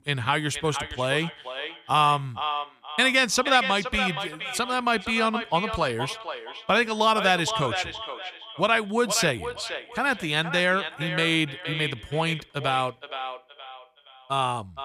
and how you're supposed to play. Um, and again, some of that might be some of that might be on on the players, but I think a lot of that is coaching. What I would say is. Kind of at the end there, he made he made the point about, um,